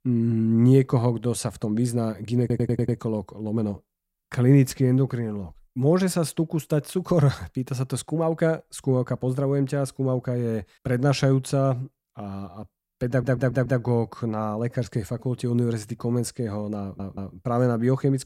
mm, niekoho, kto sa v tom vyzná, ginekolog lomeno klinický endokrinolog. Môže sa stuku stať cukor? Pýta sa to skúmavka. Skúmavka, pozdravujem ťa. Skúmavka je prednášajúca a, a pedagóg na Lekárskej fakulte Univerzity Komenského na, práve na